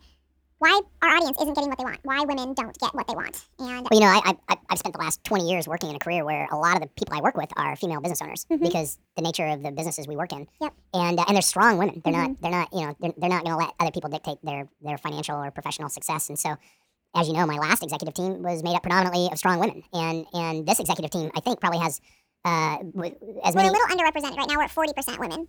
why our audience isn't getting what they want, why women don't get what they want, and well, you know, I, I I've spent the last 20 years working in a career where a lot of the people I work with are female business owners mm-hmm. because the nature of the businesses we work in. Yep. And uh, and they're strong women. They're mm-hmm. not. They're not. You know. They're. They're not going to let other people dictate their their financial or professional success. And so, as you know, my last executive team was made up predominantly of strong women. And and this executive team, I think, probably has uh, as We're many. We're a little underrepresented right now. We're at forty percent women.